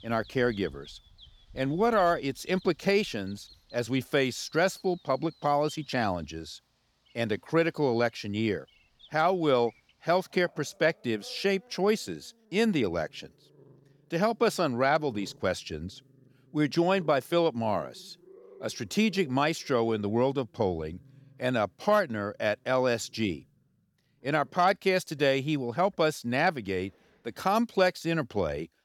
in our caregivers? And what are its implications as we face stressful public policy challenges and a critical election year? How will Healthcare perspectives shape choices in the elections. To help us unravel these questions, we're joined by Philip Morris, a strategic maestro in the world of polling and a partner at LSG. In our podcast today, he will help us navigate the complex interplay